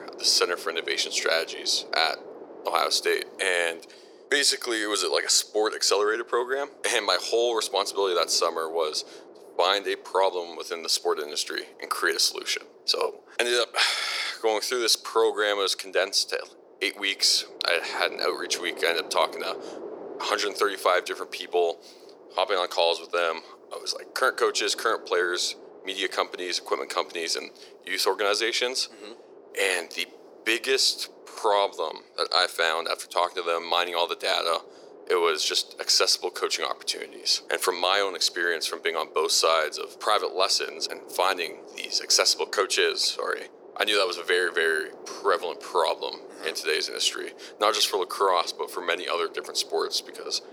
at the Center for Innovation Strategies at Ohio State. And basically it was like a sport accelerator program. And my whole responsibility that summer was to find a problem within the sport industry and create a solution. Mm-hmm. So I ended up going through this program, was condensed. To, eight weeks i had an outreach week i ended up talking to 135 different people hopping on calls with them i was like current coaches current players media companies equipment companies and youth organizations mm-hmm. and the biggest problem that i found after talking to them mining all the data it was just accessible coaching opportunities and from my own experience from being on both sides of private lessons and finding these accessible coaches sorry I knew that was a very, very prevalent problem mm-hmm. in today's industry, not just for lacrosse, but for many other different sports. Because